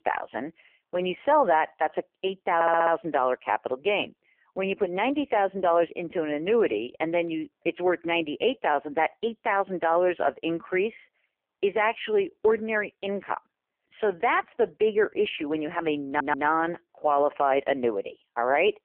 thousand. When you sell that, that's a eight thousand dollar capital gain. When you put ninety thousand dollars into an annuity, and then you it's worth ninety eight thousand. That eight thousand dollars of increase is actually ordinary income. So, that's the bigger issue when you have a non qualified annuity. All right.